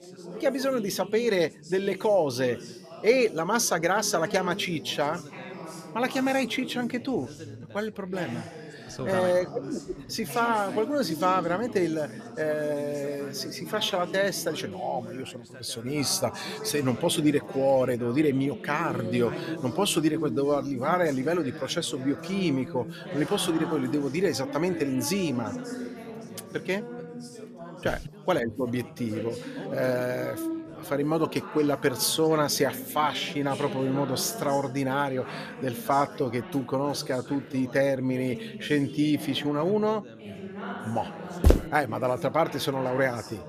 che ha bisogno di sapere delle cose, e la massa grassa la chiama ciccia, ma la chiamerai ciccia anche tu. Qual è il problema? Eh, si fa, qualcuno si fa veramente il eh, si, si fascia la testa e dice: No, ma io sono un professionista. Se non posso dire cuore, devo dire miocardio. Non posso dire quello devo arrivare a livello di processo biochimico. Non li posso dire quello devo dire esattamente l'enzima. Perché? Cioè, qual è il tuo obiettivo? Eh, fare in modo che quella persona si affascina proprio in modo straordinario del fatto che tu conosca tutti i termini scientifici uno a uno? No. Eh, ma dall'altra parte sono laureati